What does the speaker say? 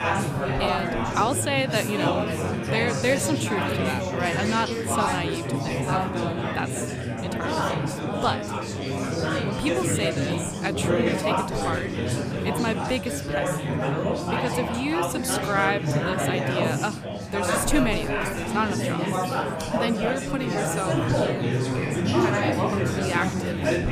And I'll say that, you know, there there's some truth to that, all right? I'm not so naive to think that that's entirely false. But when people say this and truly take it to heart, it's my biggest pet peeve. Because if you subscribe to this idea, ugh, there's just too many of us, there's not enough jobs, then you're putting yourself in. Kind of a reactive